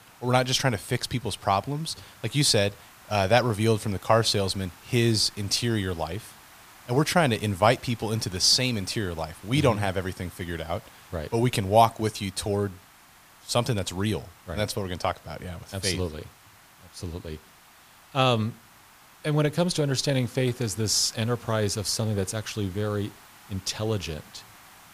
or we're not just trying to fix people's problems. Like you said, uh, that revealed from the car salesman his interior life, and we're trying to invite people into the same interior life. We mm-hmm. don't have everything figured out, right? But we can walk with you toward something that's real, right? And that's what we're going to talk about, yeah. With absolutely, faith. absolutely, um and when it comes to understanding faith as this enterprise of something that's actually very intelligent,